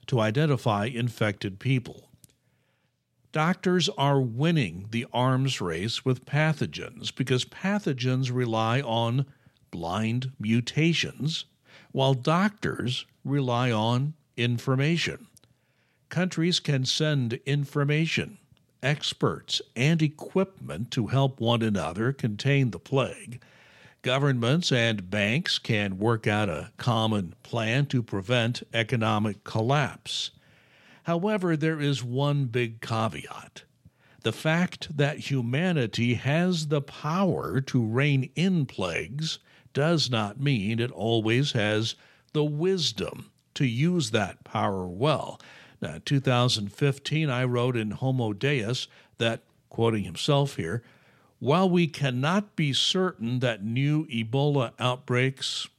to identify infected people. Doctors are winning the arms race with pathogens because pathogens rely on Blind mutations, while doctors rely on information. Countries can send information, experts, and equipment to help one another contain the plague. Governments and banks can work out a common plan to prevent economic collapse. However, there is one big caveat the fact that humanity has the power to rein in plagues. Does not mean it always has the wisdom to use that power well. Now, in 2015, I wrote in Homo Deus that, quoting himself here, while we cannot be certain that new Ebola outbreaks